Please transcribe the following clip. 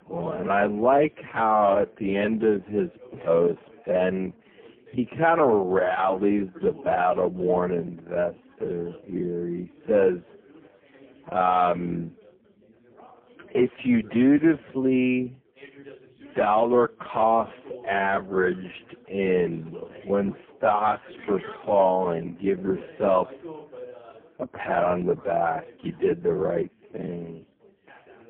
And I like how at the end of his post, Ben he kind of rallies the battle-worn investor here. He says, um, "If you dutifully dollar-cost averaged in when stocks were falling, give yourself a pat on the back. You did the right thing.